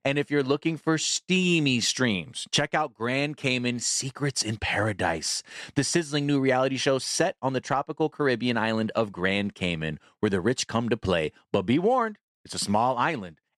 and if you're looking for steamy streams check out Grand Cayman Secrets in Paradise the sizzling new reality show set on the tropical Caribbean island of Grand Cayman where the rich come to play but be warned it's a small island